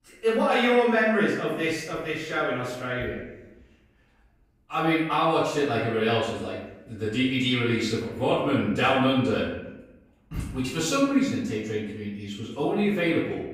What are your memories of this of this show in Australia? I mean, I watched it like everybody else. It was like the DVD release of Rodman Down Under. Which for some reason in tape trading communities was only available